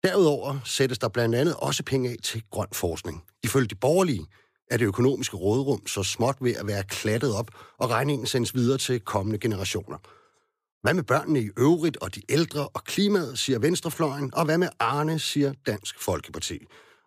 Derudover sættes der blandt andet også penge af til grøn forskning. Ifølge de borgerlige er det økonomiske rådrum så småt ved at være klattet op, og regningen sendes videre til kommende generationer. Hvad med børnene i øvrigt og de ældre og klimaet, siger Venstrefløjen, og hvad med arne, siger Dansk Folkeparti.